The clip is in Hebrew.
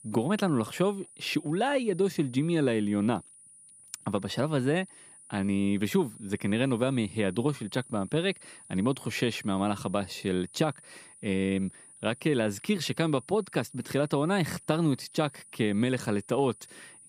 גורמת לנו לחשוב שאולי ידו של ג'ימי על העליונה אבל בשלב הזה. אני ושוב זה כנראה נובע מהיעדרו של צ'אק בפרק, אני מאוד חושש מהמלאך הבא של צ'אק רק להזכיר שכאן בפודקאסט בתחילת העונה הכתרנו את צ'אק כמלך הלטאות